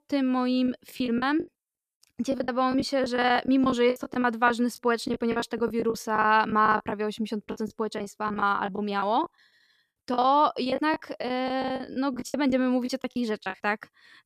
tym moim filmem, gdzie wydawało mi się, że mimo, że jest to temat ważny społecznie, ponieważ tego wirusa ma prawie 80% społeczeństwa, ma albo miało, to jednak, yy, no gdzie będziemy mówić o takich rzeczach, tak?